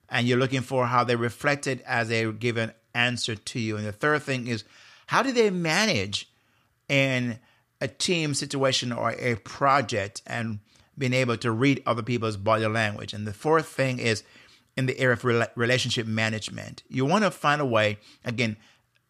And you're looking for how they reflect it as they give an answer to you. And the third thing is how do they manage in a team situation or a project and being able to read other people's body language? And the fourth thing is in the area of re- relationship management. You want to find a way, again,